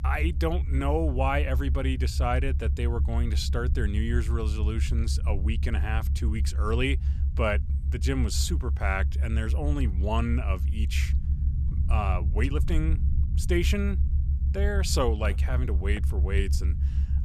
i don't know why everybody decided that they were going to start their new year's resolutions a week and a half two weeks early but the gym was super packed and there's only one of each uh weightlifting station there so like having to wait for weights and